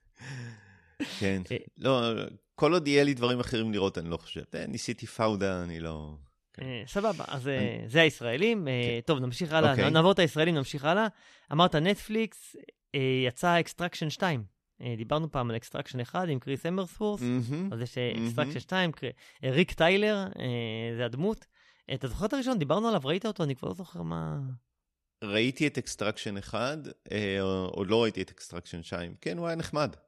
כן. לא, כל עוד יהיה לי דברים אחרים לראות, אני לא חושב. ניסיתי פאודה, אני לא... סבבה, אז זה הישראלים. טוב, נמשיך הלאה. Okay. נעבור את הישראלים, נמשיך הלאה. אמרת, נטפליקס יצא אקסטרקשן 2. דיברנו פעם על אקסטרקשן 1 עם קריס אמרס וורס, אז mm-hmm. יש אקסטרקשן 2, mm-hmm. קר... ריק טיילר, זה הדמות. את הזוכרת הראשון? דיברנו עליו, ראית אותו? אני כבר לא זוכר מה... ראיתי את אקסטרקשן 1, או לא ראיתי את אקסטרקשן 2, כן, הוא היה נחמד.